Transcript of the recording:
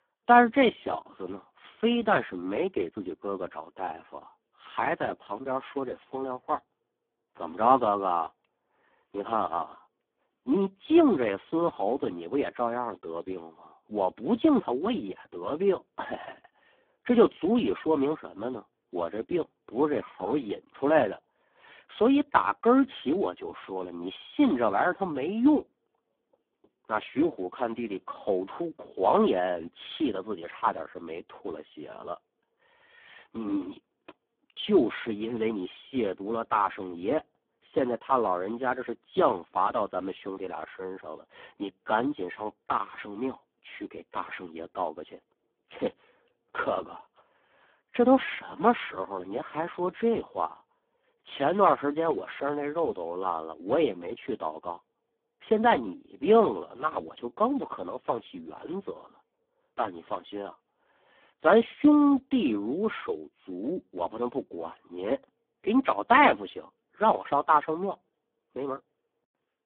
但是这小子呢，非但是没给自己哥哥找大夫，还在旁边说这风凉话。怎么着，哥哥？你看啊，你敬这孙猴子，你不也照样得病吗？我不敬他，我也得病。这就足以说明什么呢？我这病不是这猴引出来的。所以打根儿起我就说了，你信这玩意儿它没用。那徐虎看弟弟口出狂言，气得自己差点是没吐了血了。你你你，就是因为你亵渎了大圣爷，现在他老人家这是降罚到咱们兄弟俩身上了。你赶紧上大圣庙去给大圣爷道个歉。嘿，哥哥，这都什么时候了，您还说这话？前段时间我身上那肉都烂了，我也没去祷告。现在你病了，那我就更不可能放弃原则了。但是你放心啊，咱兄弟如手足，我不能不管您。给你找大夫行，让我上大圣庙，没门